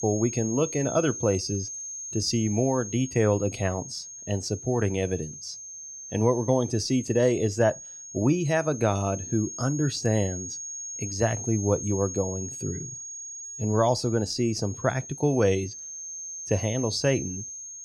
we can look in other places to see more detailed accounts and supporting evidence. And what we're going to see today is that. We have a God who understands exactly what you are going through. And we're also going to see some practical ways to handle Satan